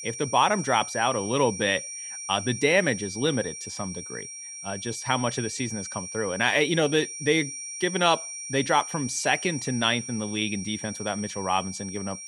If the bottom drops out a little bit, uh, the damage is limited to some degree. Uh, just how much of the season has come through, and I, you know, they they given up, they dropped from second to ninth in the league in defense without Mitchell Robinson, giving up